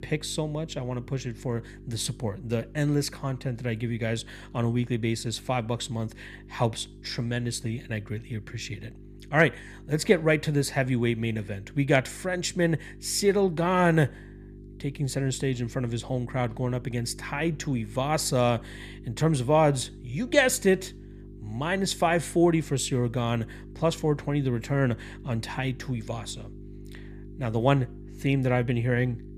picks so much. I want to push it for the support. The endless content that I give you guys on a weekly basis, five bucks a month, helps tremendously, and I greatly appreciate it. All right, let's get right to this heavyweight main event. We got Frenchman Siddle Gan taking center stage in front of his home crowd going up against tied To Ivasa. In terms of odds, you guessed it. Minus five forty for Ciragan, plus four twenty the return on Tai Tuivasa. Now the one theme that I've been hearing,